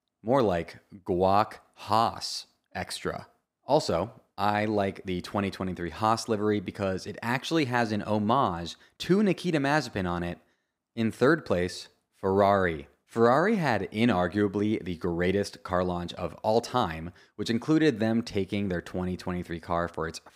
More like Guac Haas Extra. Also, I like the 2023 Haas livery because it actually has an homage to Nikita Mazepin on it. In third place, Ferrari. Ferrari had inarguably the greatest car launch of all time, which included them taking their 2023 car for its